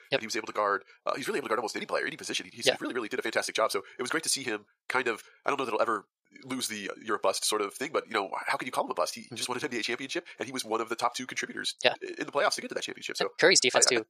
Yep. And he was able to guard uh he's really able to guard almost any player, any position. he he's yeah. really, really did a fantastic job. So it was great to see him kind of I don't know that he'll ever lose the uh, you're a bust sort of thing, but you know, how could you call him a bust? He mm-hmm. just won an NBA championship and he was one of the top two contributors yeah, in the playoffs to get to that championship. So Curry's defense, I, I, I, too.